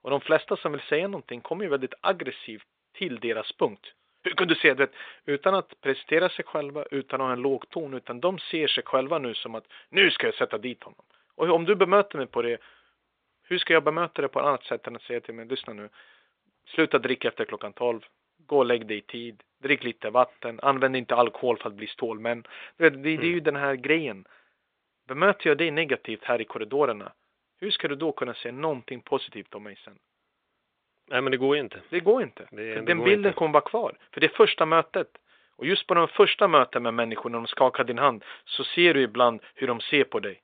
och de flesta som vill säga någonting kommer ju väldigt aggressivt till deras punkt. Hur kan du säga det utan att prestera sig själva, utan att ha en låg ton, utan de ser sig själva nu som att nu ska jag sätta dit honom. Och om du bemöter mig på det, hur ska jag bemöta det på ett annat sätt än att säga till mig, lyssna nu, sluta dricka efter klockan tolv, gå och lägg dig i tid, drick lite vatten, använd inte alkohol för att bli stålmän. Det, det, det, det är mm. ju den här grejen, bemöter jag dig negativt här i korridorerna, hur ska du då kunna säga någonting positivt om mig sen? Nej men det går ju inte. Det går inte. Det, det, den det går bilden inte. kommer vara kvar. För det är första mötet. Och just på de första möten med människor när de skakar din hand. Så ser du ibland hur de ser på dig.